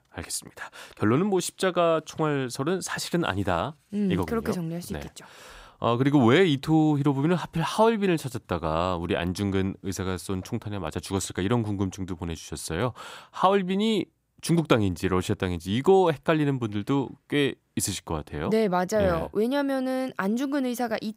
하겠습니다. 결론은 뭐 십자가 총알설은 사실은 아니다. 음, 이거 그렇게 정리할 수 네. 있겠죠. 아, 그리고 어 그리고 왜 이토 히로부미는 하필 하얼빈을 찾았다가 우리 안중근 의사가 쏜 총탄에 맞아 죽었을까 이런 궁금증도 보내주셨어요. 하얼빈이 중국 땅인지 러시아 땅인지 이거 헷갈리는 분들도 꽤 있으실 것 같아요. 네 맞아요. 네. 왜냐하면은 안중근 의사가